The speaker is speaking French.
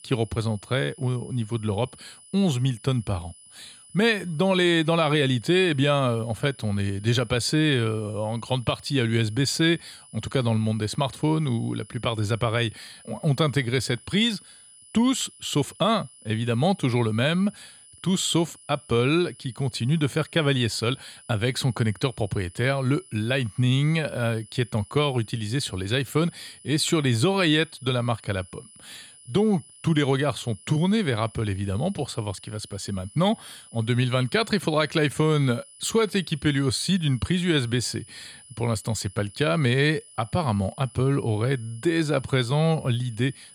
qui représenteraient au, au niveau de l'europe 11 000 tonnes par an. mais dans, les, dans la réalité, eh bien, en fait, on est déjà passé euh, en grande partie à l'usbc. en tout cas, dans le monde des smartphones, où la plupart des appareils ont intégré cette prise, tous, sauf un, évidemment toujours le même, Sauf Apple qui continue de faire cavalier seul avec son connecteur propriétaire, le Lightning, euh, qui est encore utilisé sur les iPhones et sur les oreillettes de la marque à la pomme. Donc tous les regards sont tournés vers Apple évidemment pour savoir ce qui va se passer maintenant. En 2024, il faudra que l'iPhone soit équipé lui aussi d'une prise USB-C. Pour l'instant, ce n'est pas le cas, mais apparemment Apple aurait dès à présent l'idée